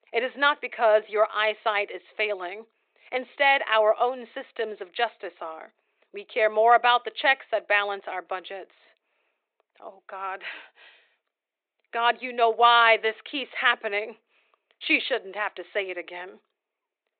It is not because your eyesight is failing. Instead, our own systems of justice are. We care more about the checks that balance our budgets. Oh God, God, you know why this keeps happening. She shouldn't have to say it again.